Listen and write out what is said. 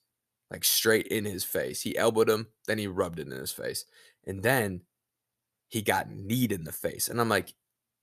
like straight in his face. He elbowed him, then he rubbed it in his face, and then he got kneed in the face. And I'm like,